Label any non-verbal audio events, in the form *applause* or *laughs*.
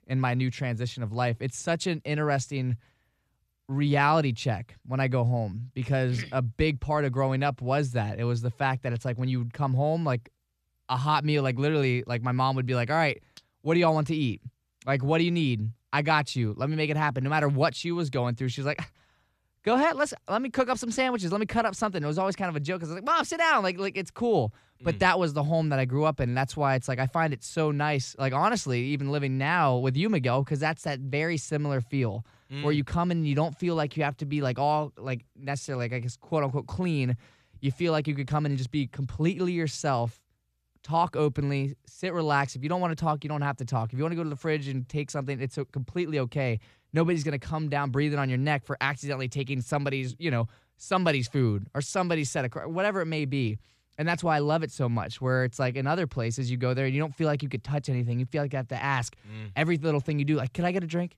in my new transition of life. It's such an interesting reality check when i go home because a big part of growing up was that it was the fact that it's like when you would come home like a hot meal like literally like my mom would be like all right what do y'all want to eat like what do you need i got you let me make it happen no matter what she was going through she was like *laughs* Go ahead. Let us let me cook up some sandwiches. Let me cut up something. It was always kind of a joke. Cause I was like, Mom, sit down. Like like it's cool. Mm. But that was the home that I grew up in. And that's why it's like I find it so nice. Like honestly, even living now with you, Miguel, because that's that very similar feel mm. where you come and you don't feel like you have to be like all like necessarily like, I guess quote unquote clean. You feel like you could come in and just be completely yourself talk openly, sit relaxed. If you don't want to talk, you don't have to talk. If you want to go to the fridge and take something, it's completely okay. Nobody's going to come down breathing on your neck for accidentally taking somebody's, you know, somebody's food or somebody's set of cr- whatever it may be. And that's why I love it so much where it's like in other places you go there and you don't feel like you could touch anything. You feel like you have to ask mm. every little thing you do. Like, "Can I get a drink?